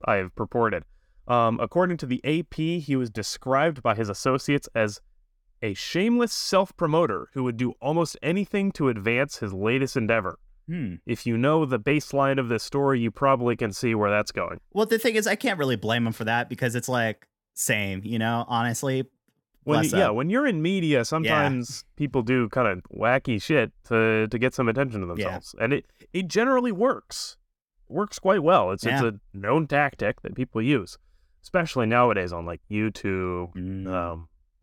i have purported um, according to the ap he was described by his associates as a shameless self-promoter who would do almost anything to advance his latest endeavor hmm. if you know the baseline of this story you probably can see where that's going well the thing is i can't really blame him for that because it's like same, you know, honestly. When, yeah, a... when you're in media, sometimes yeah. people do kind of wacky shit to, to get some attention to themselves. Yeah. And it it generally works. Works quite well. It's, yeah. it's a known tactic that people use. Especially nowadays on like YouTube. Mm. Um